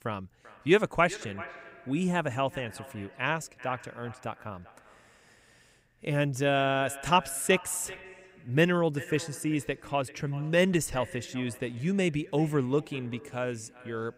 from. If you have a question. We have a health answer for you. Ask drernst.com. And uh, top six mineral deficiencies that cause tremendous health issues that you may be overlooking because your